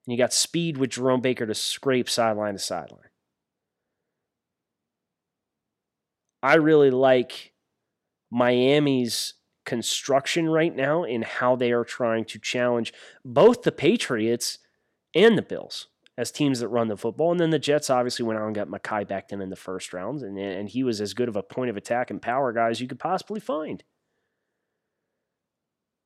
and you got speed with Jerome Baker to scrape sideline to sideline. I really like Miami's construction right now in how they are trying to challenge both the Patriots and the Bills as teams that run the football. And then the Jets obviously went out and got Makai back then in the first rounds. And, and he was as good of a point-of-attack and power guy as you could possibly find.